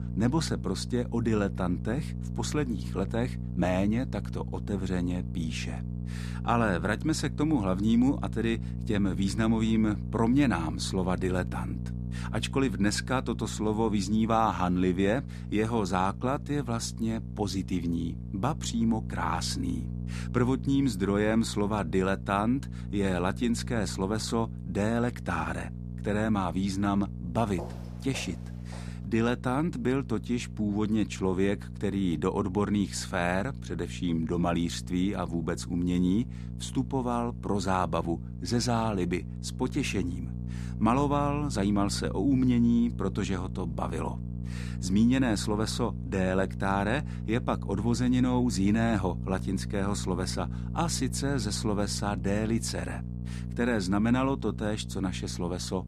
nebo se prostě o diletantech v posledních letech méně takto otevřeně píše. Ale vraťme se k tomu hlavnímu a tedy k těm významovým proměnám slova diletant. Ačkoliv dneska toto slovo vyznívá hanlivě, jeho základ je vlastně pozitivní, ba přímo krásný. Prvotním zdrojem slova diletant je latinské sloveso delectare, které má význam bavit. Těšit. Diletant byl totiž původně člověk, který do odborných sfér, především do malířství a vůbec umění, vstupoval pro zábavu ze záliby, s potěšením. Maloval, zajímal se o umění, protože ho to bavilo. Zmíněné sloveso delektare je pak odvozeninou z jiného latinského slovesa a sice ze slovesa delicere, které znamenalo totéž, co naše sloveso